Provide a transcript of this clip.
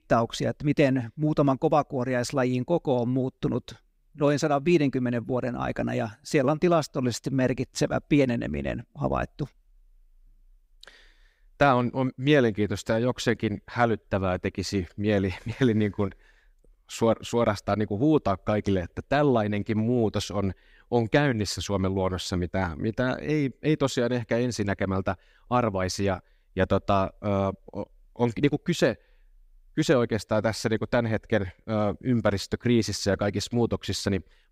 että miten muutaman kovakuoriaislajin koko on muuttunut noin 150 vuoden aikana, ja siellä on tilastollisesti merkitsevä pieneneminen havaittu. Tämä on, on mielenkiintoista ja jokseenkin hälyttävää tekisi mieli, mieli niin kuin suor, suorastaan niin kuin huutaa kaikille, että tällainenkin muutos on, on, käynnissä Suomen luonnossa, mitä, mitä ei, ei tosiaan ehkä ensinäkemältä arvaisi. Ja, ja tota, äh, on niin kuin kyse, kyse oikeastaan tässä niin kuin tämän hetken ö, ympäristökriisissä ja kaikissa muutoksissa, niin